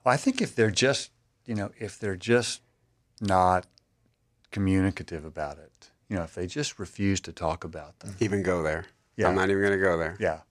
Well, I think if they're just, you know, if they're just not communicative about it, you know, if they just refuse to talk about them, even go there, yeah. I'm not even going to go there. Yeah, yeah.